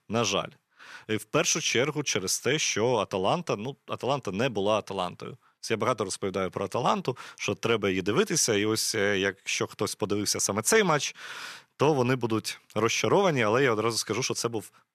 На жаль. І в першу чергу через те, що Аталанта, ну Аталанта не була Аталантою. Я багато розповідаю про Аталанту, що треба її дивитися. І ось якщо хтось подивився саме цей матч, то вони будуть розчаровані. Але я одразу скажу, що це був